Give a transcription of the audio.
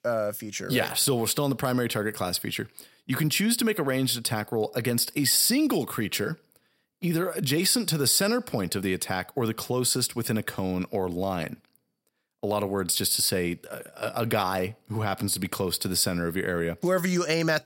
Uh, feature right? yeah so we're still on the primary target class feature you can choose to make a ranged attack roll against a single creature either adjacent to the center point of the attack or the closest within a cone or line a lot of words just to say a, a guy who happens to be close to the center of your area whoever you aim at